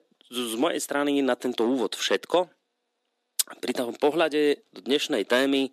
z mojej strany na tento úvod všetko. Pri tom pohľade do dnešnej témy,